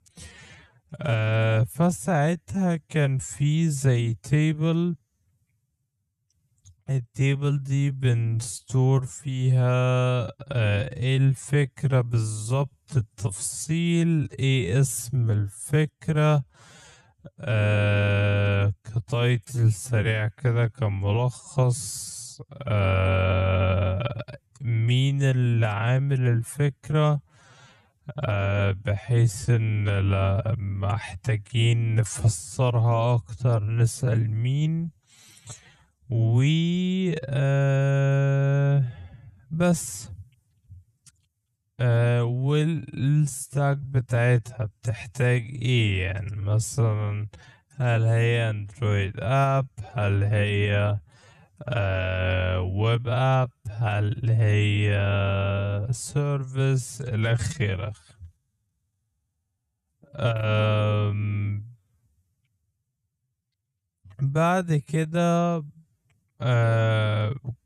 أه فساعتها كان في زي تيبل التيبل دي بنستور فيها أه ايه الفكره بالضبط التفصيل ايه اسم الفكره أه كتايتل سريع كده كملخص أه مين اللي عامل الفكره أه بحيث ان لا محتاجين نفسرها اكتر نسال مين وبس والستاك بتاعتها بتحتاج ايه يعني مثلا هل هي اندرويد اب هل هي ويب uh, اب هل هي سيرفيس الى اخره بعد كده